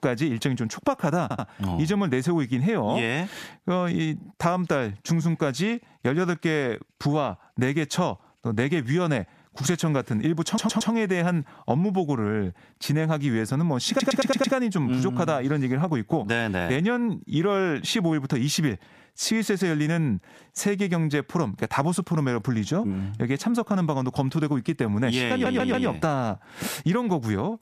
일정이 좀 촉박하다 어. 이 점을 내세우고 있긴 해요 그~ 예. 어, 다음 달 중순까지 (18개) 부와 (4개) 처 (4개) 위원회 국세청 같은 일부 청에 대한 업무보고를 진행하기 위해서는 뭐 시간이 좀 부족하다 음. 이런 얘기를 하고 있고 네네. 내년 1월 15일부터 20일 스위스에서 열리는 세계경제포럼 그러니까 다보스 포럼이라고 불리죠. 음. 여기에 참석하는 방안도 검토되고 있기 때문에 예, 시간이 예. 없다 이런 거고요.